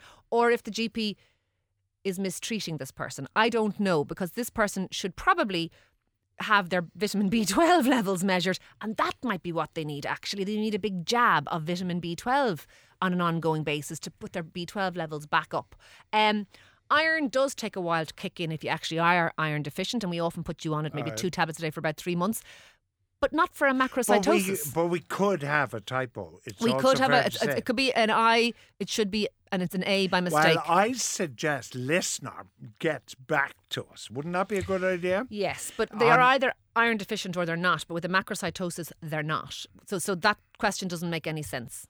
or if the GP is mistreating this person. I don't know because this person should probably have their vitamin B12 levels measured and that might be what they need actually. They need a big jab of vitamin B12 on an ongoing basis to put their B12 levels back up. Um, Iron does take a while to kick in if you actually are iron deficient, and we often put you on it—maybe uh, two tablets a day for about three months—but not for a macrocytosis. But we, but we could have a typo. It's we could have a—it a, a, could be an I. It should be, and it's an A by mistake. While I suggest listener gets back to us. Wouldn't that be a good idea? Yes, but they um, are either iron deficient or they're not. But with a the macrocytosis, they're not. So, so that question doesn't make any sense.